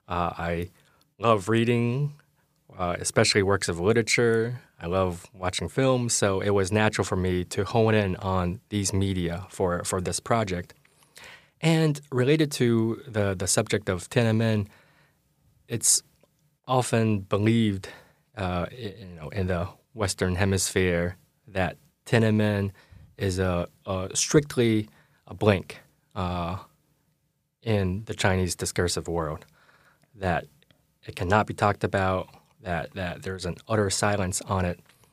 Uh, i love reading, uh, especially works of literature. i love watching films. so it was natural for me to hone in on these media for, for this project. And related to the, the subject of Tiananmen, it's often believed uh, in, you know, in the Western Hemisphere that Tiananmen is a, a strictly a blink uh, in the Chinese discursive world, that it cannot be talked about, that, that there's an utter silence on it.